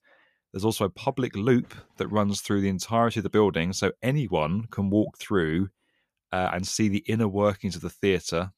There's also a public loop that runs through the entirety of the building. So anyone can walk through. Uh, and see the inner workings of the theatre